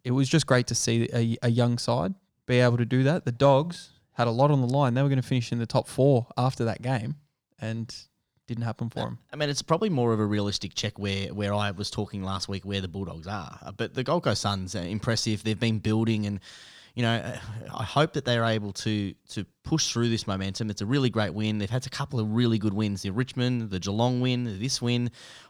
it was just great to see a, a young side be able to do that. The dogs. Had a lot on the line. They were going to finish in the top four after that game and didn't happen for yeah. them. I mean, it's probably more of a realistic check where where I was talking last week where the Bulldogs are. But the Golko Suns are impressive. They've been building and. You know, I hope that they are able to to push through this momentum. It's a really great win. They've had a couple of really good wins: the Richmond, the Geelong win, this win.